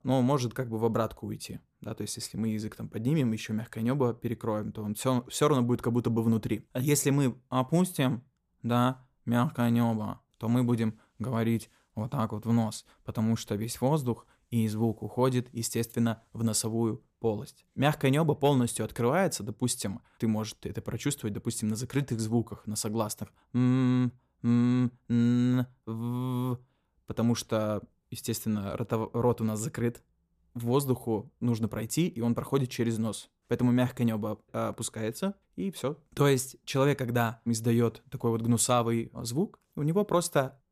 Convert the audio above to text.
Но может как бы в обратку уйти, да? То есть если мы язык там поднимем, еще мягкое небо перекроем, то он все, все равно будет как будто бы внутри. А если мы опустим, да, мягкое небо, то мы будем говорить вот так вот в нос, потому что весь воздух и звук уходит, естественно, в носовую полость. Мягкое небо полностью открывается, допустим, ты можешь это прочувствовать, допустим, на закрытых звуках, на согласных. Потому что, естественно, рот у нас закрыт. В воздуху нужно пройти, и он проходит через нос. Поэтому мягкое небо опускается, и все. То есть человек, когда издает такой вот гнусавый звук, у него просто